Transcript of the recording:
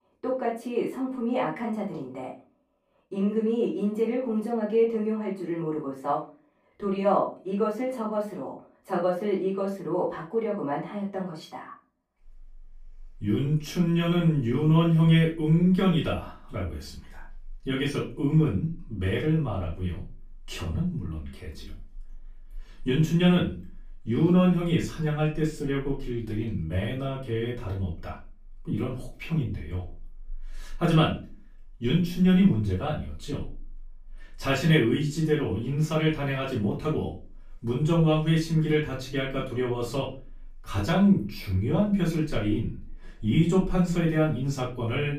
똑같이 성품이 악한 자들인데, 임금이 인재를 공정하게 등용할 줄을 모르고서, 도리어 이것을 저것으로 저것을 이것으로 바꾸려고만 하였던 것이다. 윤춘년은 윤원형의 응견이다라고 했습니다. 여기서 응은 매를 말하고요, 견은 물론 개지요. 윤춘년은 윤원형이 사냥할 때 쓰려고 길들인 매나 개에 다름없다. 이런 혹평인데요. 하지만 윤춘년이 문제가 아니었지요. 자신의 의지대로 인사를 단행하지 못하고 문정 왕후의 심기를 다치게 할까 두려워서 가장 중요한 표슬자리인 이조판서에 대한 인사권을